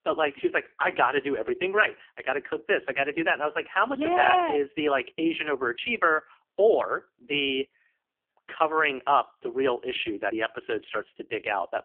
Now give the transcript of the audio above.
but like she's like, I gotta do everything right. I gotta cook this, I gotta do that. And I was like, how much of that is the like Asian overachiever or the covering up the real issue that the episode starts to dig out that